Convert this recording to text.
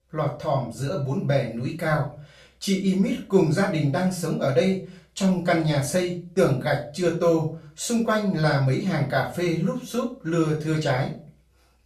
lọt thòm giữa bốn bè núi cao. Chị Y Mít cùng gia đình đang sống ở đây, trong căn nhà xây, tường gạch chưa tô, xung quanh là mấy hàng cà phê lúp xúp lừa thưa trái.